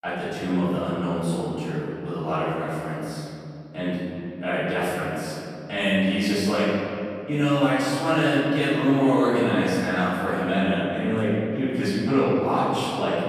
at the tomb of the unknown soldier with a lot of reference and uh, deference. And he's just like, you know, I just wanna get a little more organized now for Jimena. And you're like, dude, cause you put a watch like,